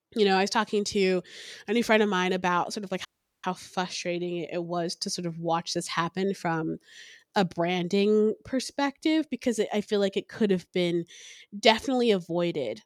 You know, I was talking to a new friend of mine about sort of like how frustrating it was to sort of watch this happen from. A branding perspective because I feel like it could have been definitely avoided.